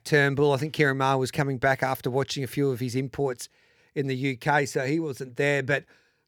Turnbull. I think Kira Marr was coming back after watching a few of his imports in the UK, so he wasn't there, but.